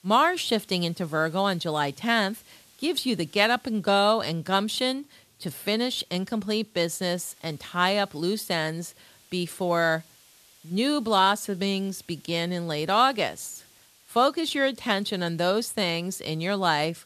Mars shifting into Virgo on July 10th gives you the get up and go and gumption to finish incomplete business and tie up loose ends before. New blossomings begin in late August. Focus your attention on those things in your life